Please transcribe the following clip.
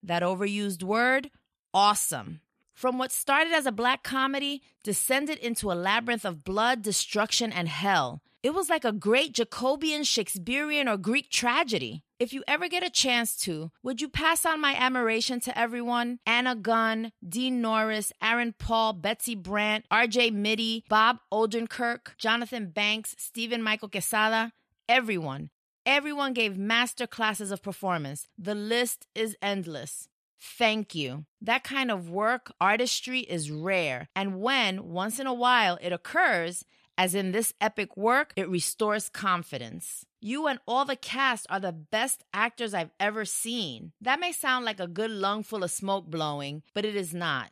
that overused word, awesome. From what started as a black comedy, descended into a labyrinth of blood, destruction, and hell. It was like a great Jacobean, Shakespearean, or Greek tragedy. If you ever get a chance to, would you pass on my admiration to everyone? Anna Gunn, Dean Norris, Aaron Paul, Betsy Brandt, R.J. Mitty, Bob Oldenkirk, Jonathan Banks, Stephen Michael Quesada. Everyone. Everyone gave master classes of performance. The list is endless. Thank you. That kind of work, artistry is rare. And when, once in a while it occurs, as in this epic work, it restores confidence. You and all the cast are the best actors I've ever seen. That may sound like a good lungful of smoke blowing, but it is not.